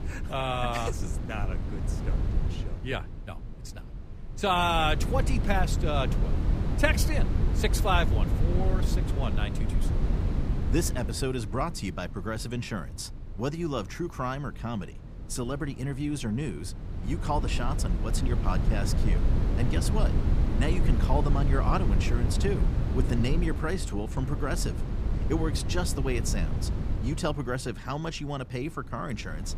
Uh, this is not a good start to the show. Yeah, no, it's not. It's uh, 20 past uh, 12. Text in 651 This episode is brought to you by Progressive Insurance. Whether you love true crime or comedy, celebrity interviews or news, you call the shots on What's in Your Podcast queue. And guess what? Now you can call them on your auto insurance too with the Name Your Price tool from Progressive. It works just the way it sounds. You tell Progressive how much you want to pay for car insurance,